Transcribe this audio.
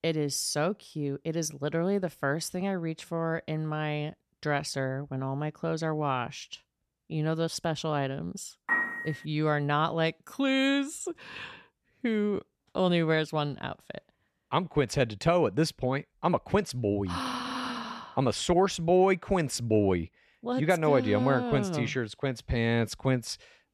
It is so cute. It is literally the first thing I reach for in my dresser when all my clothes are washed. You know those special items if you are not like Clues who only wears one outfit. I'm quince head to toe at this point. I'm a quince boy. I'm a source boy quince boy. Let's you got no go. idea. I'm wearing quince t-shirts, quince pants, quince